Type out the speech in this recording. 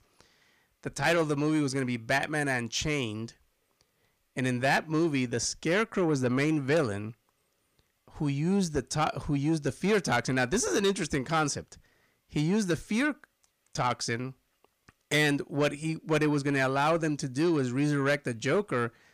The title of the movie was going to be Batman Unchained, and in that movie, the Scarecrow was the main villain who used the to- who used the fear toxin. Now, this is an interesting concept. He used the fear toxin, and what he what it was going to allow them to do was resurrect the Joker